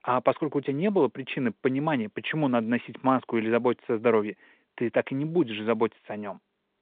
А поскольку у тебя не было причины понимания, почему надо носить маску или заботиться о здоровье, ты так и не будешь заботиться о нем.